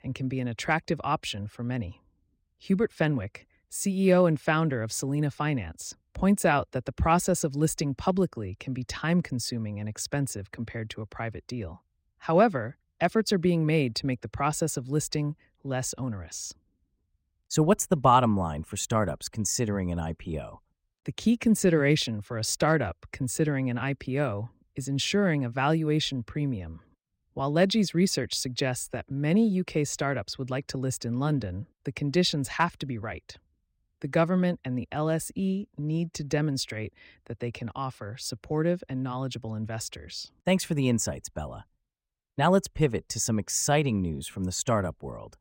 and can be an attractive option for many. Hubert Fenwick, CEO and founder of Selena Finance, points out that the process of listing publicly can be time consuming and expensive compared to a private deal. However, efforts are being made to make the process of listing less onerous. So, what's the bottom line for startups considering an IPO? The key consideration for a startup considering an IPO. Is ensuring a valuation premium. While Leggi's research suggests that many UK startups would like to list in London, the conditions have to be right. The government and the LSE need to demonstrate that they can offer supportive and knowledgeable investors. Thanks for the insights, Bella. Now let's pivot to some exciting news from the startup world.